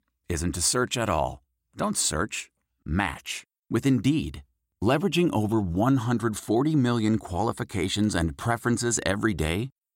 isn't to search at all. Don't search. Match. With Indeed, leveraging over 140 million qualifications and preferences every day,